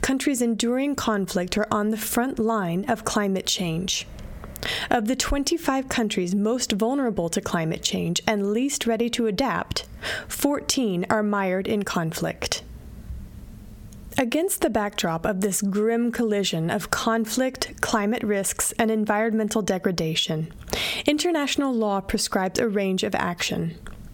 countries enduring conflict are on the front line of climate change. Of the 25 countries most vulnerable to climate change and least ready to adapt, 14 are mired in conflict. Against the backdrop of this grim collision of conflict, climate risks, and environmental degradation, international law prescribes a range of action.